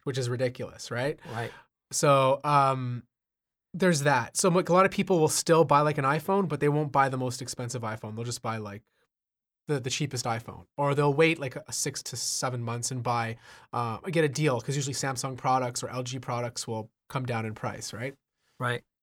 which is ridiculous, right? Right. So um there's that. So like, a lot of people will still buy like an iPhone, but they won't buy the most expensive iPhone. They'll just buy like. The, the cheapest iPhone, or they'll wait like six to seven months and buy, uh, get a deal, because usually Samsung products or LG products will come down in price, right? Right.